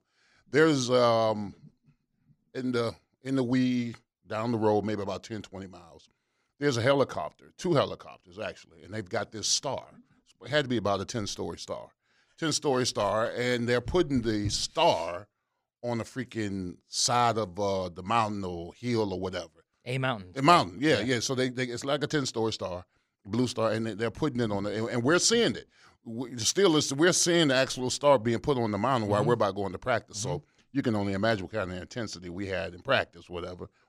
there's um, in the in the wee down the road maybe about 10-20 miles there's a helicopter two helicopters actually and they've got this star it had to be about a 10 story star 10 story star and they're putting the star on the freaking side of uh, the mountain or hill or whatever a mountain a mountain yeah yeah, yeah. so they, they it's like a 10 story star blue star and they're putting it on the, and we're seeing it still is, we're seeing the actual star being put on the mound mm-hmm. while we're about going to practice mm-hmm. so you can only imagine what kind of intensity we had in practice whatever